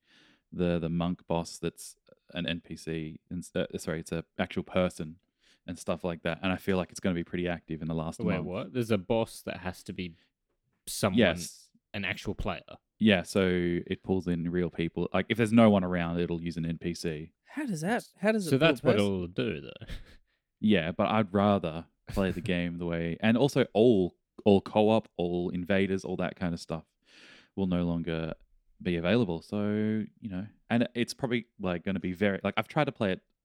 the the monk boss that's an npc and, uh, sorry it's an actual person and stuff like that and i feel like it's going to be pretty active in the last way What? There's a boss that has to be someone yes. an actual player. Yeah, so it pulls in real people. Like if there's no one around it'll use an npc. How does that? How does so it So that's what it'll do though. yeah, but i'd rather play the game the way and also all all co-op, all invaders, all that kind of stuff will no longer be available, so you know, and it's probably like going to be very like I've tried to play it